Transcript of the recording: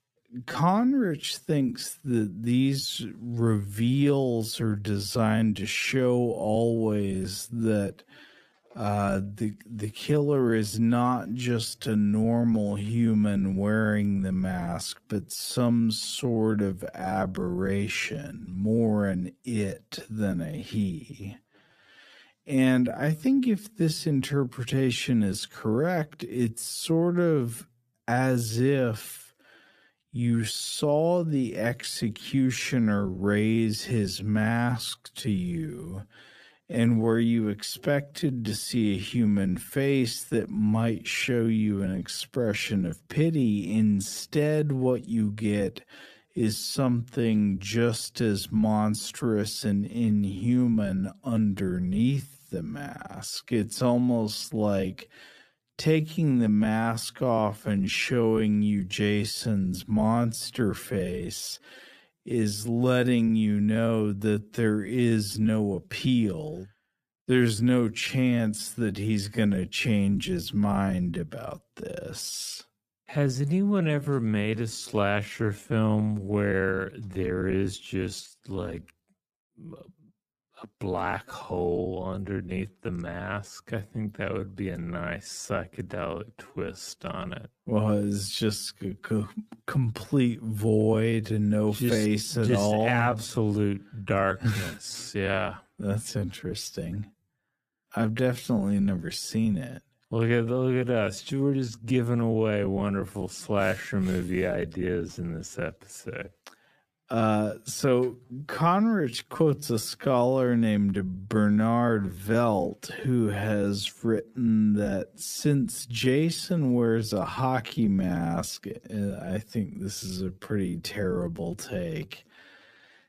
Conrich thinks that these reveals are designed to show always that uh, the the killer is not just a normal human wearing the mask, but some sort of aberration, more an it than a he. And I think if this interpretation is correct, it's sort of as if. You saw the executioner raise his mask to you, and where you expected to see a human face that might show you an expression of pity, instead, what you get is something just as monstrous and inhuman underneath the mask. It's almost like taking the mask off and showing you Jason's monster face is letting you know that there is no appeal. There's no chance that he's going to change his mind about this. Has anyone ever made a slasher film where there is just like. A black hole underneath the mask. I think that would be a nice psychedelic twist on it. Well, it's just a co- complete void and no just, face at just all. Just absolute darkness. Yeah, that's interesting. I've definitely never seen it. Look at look at us. We're just giving away wonderful slasher movie ideas in this episode. Uh, so Conrich quotes a scholar named Bernard Velt, who has written that since Jason wears a hockey mask, I think this is a pretty terrible take.